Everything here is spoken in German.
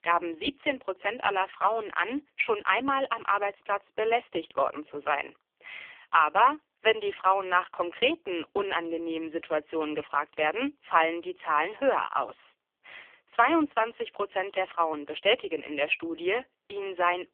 gaben 17 Prozent aller Frauen an, schon einmal am Arbeitsplatz belästigt worden zu sein. Aber wenn die Frauen nach konkreten unangenehmen Situationen gefragt werden, fallen die Zahlen höher aus. 22 Prozent der Frauen bestätigen in der Studie, ihnen seien